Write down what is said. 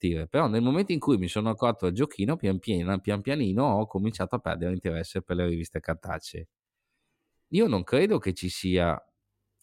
però nel momento in cui mi sono accorto a giochino pian, piano, pian pianino ho cominciato a perdere interesse per le riviste cartacee io non credo che ci sia